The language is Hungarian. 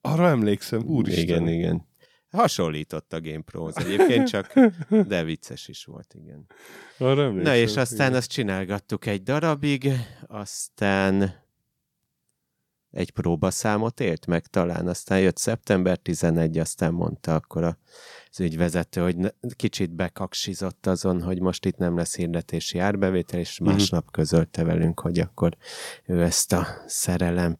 Arra emlékszem, úr is. Igen, Isten. igen. Hasonlított a game Pro. egyébként csak, de vicces is volt, igen. Hát Na és az aztán igen. azt csinálgattuk egy darabig, aztán egy próbaszámot élt meg talán, aztán jött szeptember 11, aztán mondta akkor az ügyvezető, hogy kicsit bekaksizott azon, hogy most itt nem lesz hirdetési árbevétel, és másnap közölte velünk, hogy akkor ő ezt a